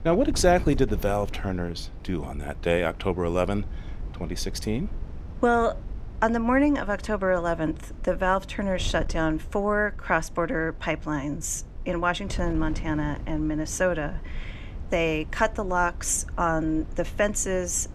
Now, what exactly did the valve turners do on that day, October 11, 2016? Well, on the morning of October 11th, the valve turners shut down four cross-border pipelines in Washington, Montana, and Minnesota. They cut the locks on the fences